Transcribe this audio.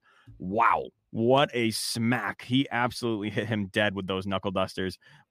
wow what a smack he absolutely hit him dead with those knuckle dusters